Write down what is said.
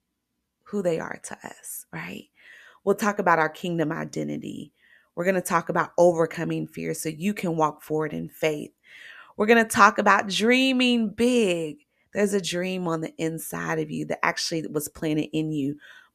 who they are to us, right? We'll talk about our kingdom identity. We're going to talk about overcoming fear so you can walk forward in faith. We're going to talk about dreaming big. There's a dream on the inside of you that actually was planted in you